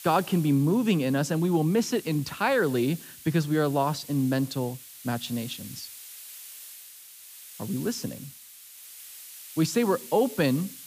God can be moving in us, and we will miss it entirely because we are lost in mental machinations. Are we listening? We say we're open.